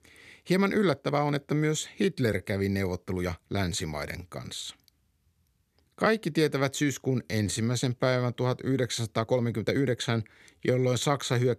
Hieman yllättävää on, että myös Hitler kävi neuvotteluja länsimaiden kanssa. Kaikki tietävät syyskuun ensimmäisen päivän 1939, jolloin Saksa